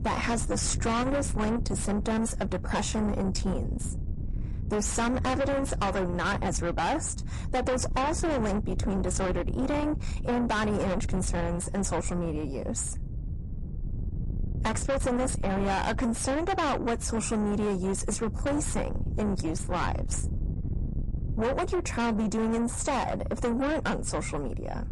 that has the strongest link to symptoms of depression in teens. There's some evidence, although not as robust, that there's also a link between disordered eating and body image concerns and social media use. Experts in this area are concerned about what social media use is replacing in youth lives. What would your child be doing instead if they weren't on social media?